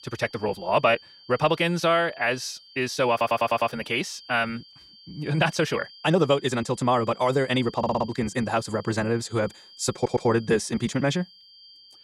to protect the rule of law, but Republicans are, as is so often the case, um, not so sure. I know the vote isn't until tomorrow, but are there any Republicans in the House of Representatives who have supported this impeachment measure?